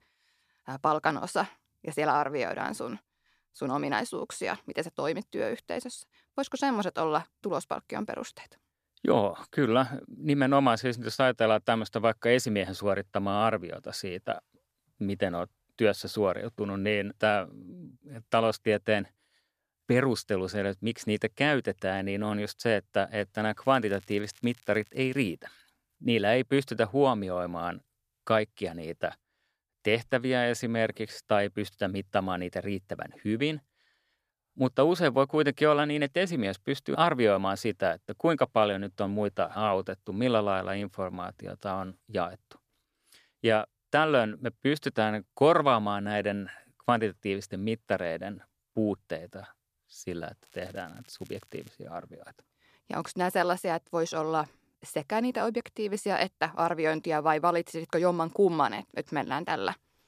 palkanosa ja siellä arvioidaan sun, sun ominaisuuksia, miten se toimit työyhteisössä. Voisiko semmoiset olla tulospalkkion perusteet? Joo, kyllä. Nimenomaan siis, jos ajatellaan tämmöistä vaikka esimiehen suorittamaa arviota siitä, miten olet työssä suoriutunut, niin tämä taloustieteen perustelu siihen, miksi niitä käytetään, niin on just se, että, että nämä kvantitatiiviset mittarit ei riitä. Niillä ei pystytä huomioimaan kaikkia niitä tehtäviä esimerkiksi tai ei pystytä mittaamaan niitä riittävän hyvin. Mutta usein voi kuitenkin olla niin, että esimies pystyy arvioimaan sitä, että kuinka paljon nyt on muita autettu, millä lailla informaatiota on jaettu. Ja tällöin me pystytään korvaamaan näiden kvantitatiivisten mittareiden puutteita sillä, että tehdään näitä subjektiivisia arvioita. Ja onko nämä sellaisia, että voisi olla sekä niitä objektiivisia että arviointia, vai valitsisitko jomman kumman, että nyt mennään tällä?